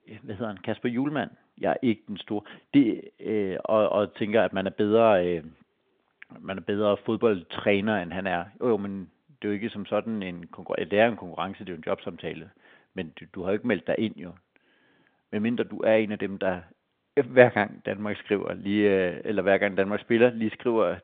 hvad hedder han? Kasper Julemand? Jeg er ikke den store. Det, øh, og, og tænker, at man er bedre. Øh, man er bedre fodboldtræner, end han er. Oh, jo, men det er jo ikke som sådan en konkurrence. Ja, det er en konkurrence, det er jo en jobsamtale. Men det, du, har jo ikke meldt dig ind, jo. Men mindre du er en af dem, der hver gang Danmark skriver, lige, eller hver gang Danmark spiller, lige skriver